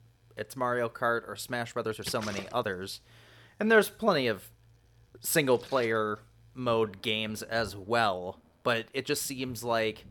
it's Mario Kart or Smash Brothers or so many others. And there's plenty of single player mode games as well, but it just seems like